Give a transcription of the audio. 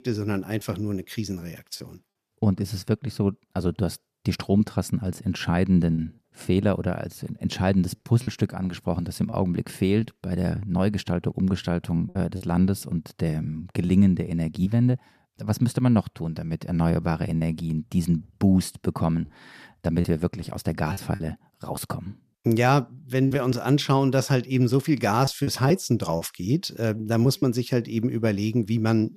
sondern einfach nur eine Krisenreaktion. Und ist es wirklich so, also du hast die Stromtrassen als entscheidenden Fehler oder als ein entscheidendes Puzzlestück angesprochen, das im Augenblick fehlt bei der Neugestaltung, Umgestaltung äh, des Landes und dem Gelingen der Energiewende. Was müsste man noch tun, damit erneuerbare Energien diesen Boost bekommen, damit wir wirklich aus der Gasfalle rauskommen? Ja, wenn wir uns anschauen, dass halt eben so viel Gas fürs Heizen drauf geht, äh, da muss man sich halt eben überlegen, wie man